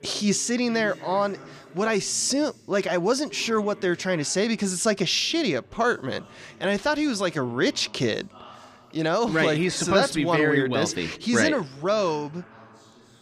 He's sitting there on what I assume, like, I wasn't sure what they're trying to say because it's like a shitty apartment. And I thought he was like a rich kid, you know? Right. Like, He's supposed so to be very weirdness. wealthy. He's right. in a robe.